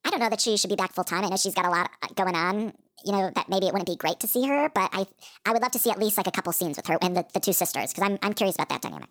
I don't know that she should be back full time. I know she's got a lot going on. You know that maybe it wouldn't be great to see her, but i I would love to see at least like a couple scenes with her and the the two sisters because I'm I'm curious about that dynamic.